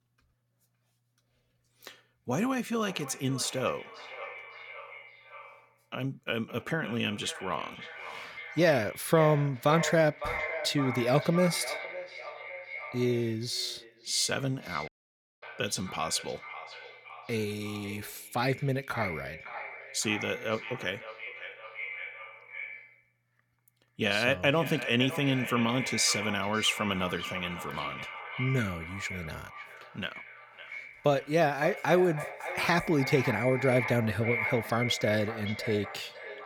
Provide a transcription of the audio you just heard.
why do i feel like it's in stowe i'm, I'm apparently i'm just wrong yeah from von Trapp to the alchemist is 7 hours that's impossible a 5 minute car ride see that oh, okay yeah, so. I, I don't think anything in Vermont is seven hours from another thing in Vermont. No, usually not. No, but yeah, I, I would happily take an hour drive down to Hill Hill Farmstead and take